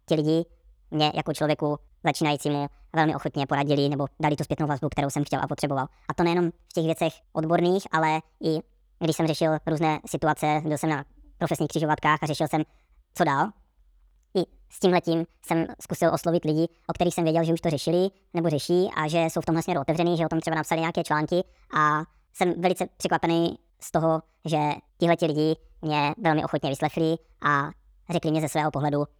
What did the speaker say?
ti lidi mě jako člověku začínajícímu velmi ochotně poradili nebo dali tu zpětnou vazbu, kterou jsem chtěl a potřeboval. A to nejenom v těch věcech odborných, ale i když jsem řešil různé situace, byl jsem na profesních křižovatkách a řešil jsem, co dál. I s tím letím jsem zkusil oslovit lidi, o kterých jsem věděl, že už to řešili nebo řeší a že jsou v tomhle směru otevřený, že o tom třeba napsali nějaké články a jsem velice překvapený z toho, že tihleti lidi mě velmi ochotně vyslechli a řekli mě ze svého pohledu